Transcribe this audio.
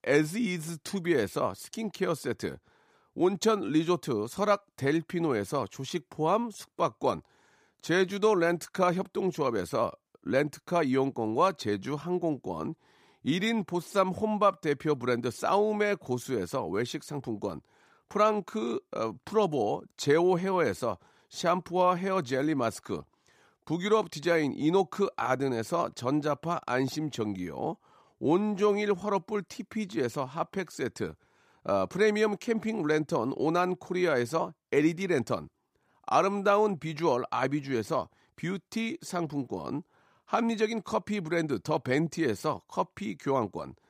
에즈 이즈 투비에서 스킨케어 세트 온천 리조트 설악 델피노에서 조식 포함 숙박권. 제주도 렌트카 협동조합에서 렌트카 이용권과 제주 항공권. 1인 보쌈 혼밥 대표 브랜드 싸움의 고수에서 외식 상품권. 프랑크 어, 프로보 제오 헤어에서 샴푸와 헤어 젤리 마스크. 북유럽 디자인 이노크 아든에서 전자파 안심 전기요. 온종일 화로불 tpg에서 핫팩 세트. 어, 프레미엄 캠핑 랜턴 온난 코리아 에서 LED 랜턴 아름다운 비주얼 아비주 에서 뷰티 상품권 합리 적인 커피 브랜드 더벤티 에서 커피 교환권